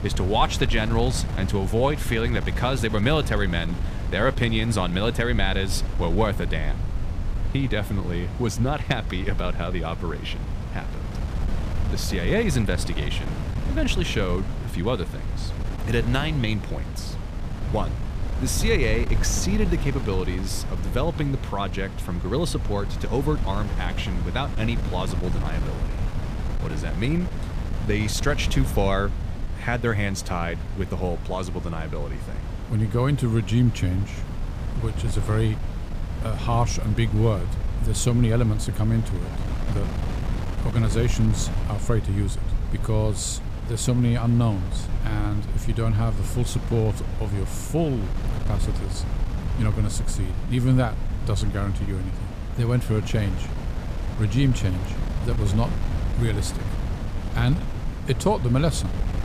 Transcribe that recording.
is to watch the generals and to avoid feeling that because they were military men, their opinions on military matters were worth a damn." He definitely was not happy about how the operation happened. The CIA's investigation eventually showed a few other things. It had nine main points. One, the CIA exceeded the capabilities of developing the project from guerrilla support to overt armed action without any plausible deniability. What does that mean? They stretched too far, had their hands tied with the whole plausible deniability thing. When you go into regime change, which is a very a harsh and big word there's so many elements that come into it that organizations are afraid to use it because there's so many unknowns and if you don't have the full support of your full capacities you're not going to succeed and even that doesn't guarantee you anything they went for a change regime change that was not realistic and it taught them a lesson.